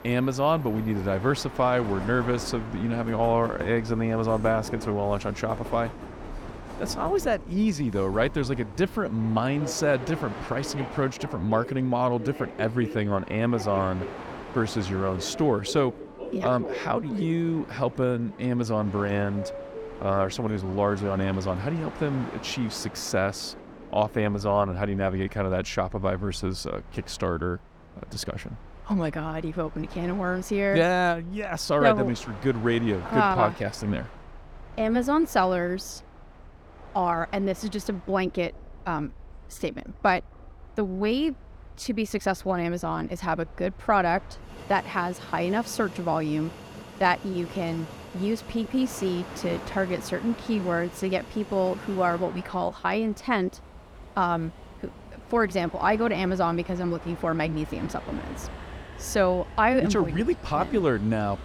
Amazon, but we need to diversify. We're nervous of you know having all our eggs in the Amazon basket, so we want to launch on Shopify. That's not always that easy, though, right? There's like a different mindset, different pricing approach, different marketing model, different everything on Amazon versus your own store. So yeah. Um, how do you help an amazon brand uh, or someone who's largely on amazon how do you help them achieve success off amazon and how do you navigate kind of that shopify versus uh, kickstarter uh, discussion oh my god you've opened a can of worms here yeah yes all no, right that makes for good radio good uh, podcasting there amazon sellers are and this is just a blanket um, statement but the way to be successful on amazon is have a good product that has high enough search volume that you can use PPC to target certain keywords to get people who are what we call high intent. Um, who, for example, I go to Amazon because I'm looking for magnesium supplements. So I. Which are boyfriend. really popular now,